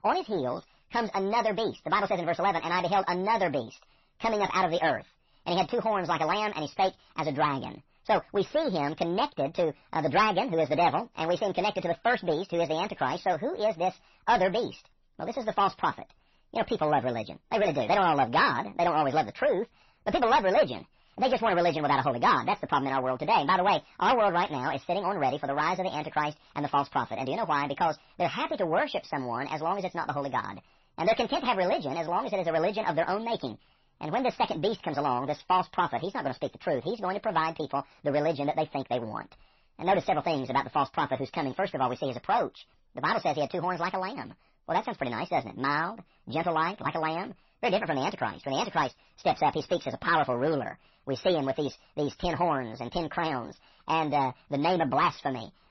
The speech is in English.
on His heels comes another beast. The Bible says in verse 11 And I beheld another beast coming up out of the earth. And he had two horns like a lamb, and he spake as a dragon. So we see him connected to uh, the dragon, who is the devil, and we see him connected to the first beast, who is the Antichrist. So who is this other beast? Well, this is the false prophet. You know, people love religion, they really do. They don't all love God, they don't always love the truth, but people love religion. They just want a religion without a holy God. That's the problem in our world today. And by the way, our world right now is sitting on ready for the rise of the Antichrist and the false prophet. And do you know why? Because they're happy to worship someone as long as it's not the holy God. And they're content to have religion as long as it is a religion of their own making. And when this second beast comes along, this false prophet, he's not going to speak the truth, he's going to provide people the religion that they think they want. And notice several things about the false prophet who's coming. First of all, we see his approach. The Bible says he had two horns like a lamb. Well, that sounds pretty nice, doesn't it? Mild, gentle, like like a lamb. Very different from the Antichrist. When the Antichrist steps up, he speaks as a powerful ruler. We see him with these, these ten horns and ten crowns, and uh, the name of blasphemy.